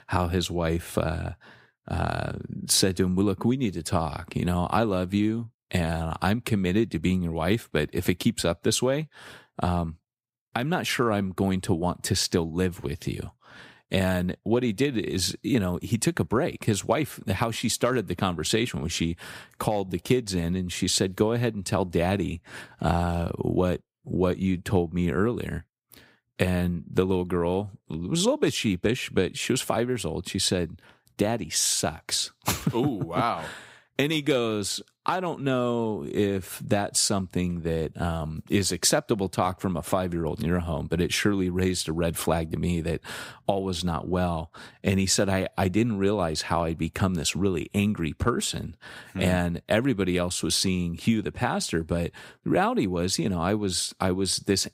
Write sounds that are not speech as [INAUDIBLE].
how his wife uh, uh said to him well look we need to talk you know i love you and i'm committed to being your wife but if it keeps up this way um i'm not sure i'm going to want to still live with you and what he did is, you know, he took a break. His wife, how she started the conversation was, she called the kids in, and she said, "Go ahead and tell Daddy uh, what what you told me earlier." And the little girl it was a little bit sheepish, but she was five years old. She said, "Daddy sucks." Oh wow! [LAUGHS] and he goes. I don't know if that's something that um, is acceptable talk from a five year old in your home, but it surely raised a red flag to me that all was not well. And he said, I, I didn't realize how I'd become this really angry person hmm. and everybody else was seeing Hugh, the pastor. But the reality was, you know, I was, I was this